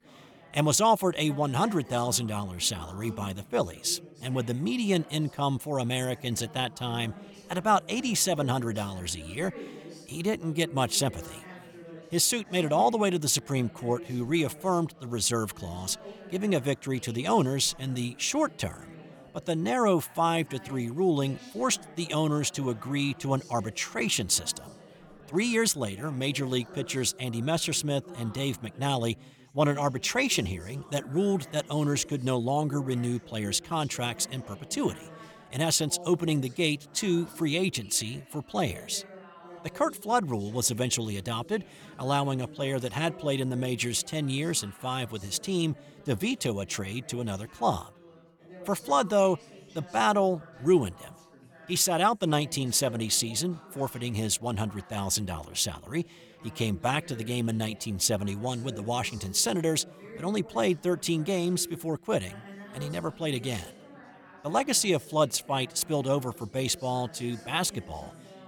and was offered a $100,000 salary by the phillies and with the median income for americans at that time at about $8,700 a year he didn't get much sympathy his suit made it all the way to the Supreme Court, who reaffirmed the reserve clause, giving a victory to the owners in the short term. But the narrow 5 to 3 ruling forced the owners to agree to an arbitration system. Three years later, Major League pitchers Andy Messersmith and Dave McNally won an arbitration hearing that ruled that owners could no longer renew players' contracts in perpetuity, in essence, opening the gate to free agency for players. The Curt Flood rule was eventually adopted, allowing a player that had played in the majors 10 years and 5 with his team to veto a trade to another club. For Flood though, the battle ruined him. He sat out the 1970 season, forfeiting his $100,000 salary. He came back to the game in 1971 with the Washington Senators, but only played 13 games before quitting, and he never played again. The legacy of Flood's fight spilled over for baseball to basketball,